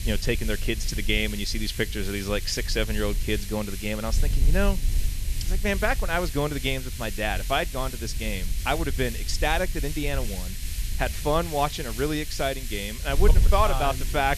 you know taken their kids to the game and you see these pictures of these like six, seven year old kids going to the game. And I was thinking, you know, I was like, man, back when I was going to the games with my dad, if I had gone to this game, I would have been ecstatic that Indiana won. Had fun watching a really exciting game. And I wouldn't have thought about the